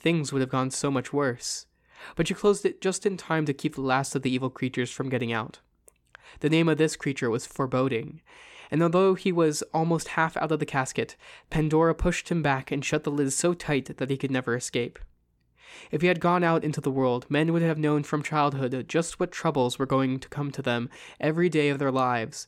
things would have gone so much worse. But she closed it just in time to keep the last of the evil creatures from getting out. The name of this creature was Foreboding, and although he was almost half out of the casket, Pandora pushed him back and shut the lid so tight that he could never escape. If he had gone out into the world, men would have known from childhood just what troubles were going to come to them every day of their lives,